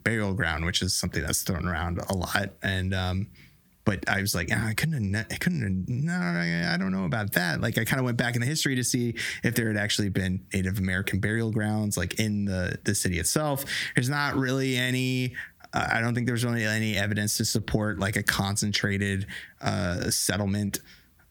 burial ground, which is something that's thrown around a lot. And, um, but I was like, oh, I couldn't, have, I couldn't, have, no, I don't know about that. Like I kind of went back in the history to see if there had actually been Native American burial grounds like in the the city itself. There's not really any, uh, I don't think there's really any evidence to support like a concentrated uh, settlement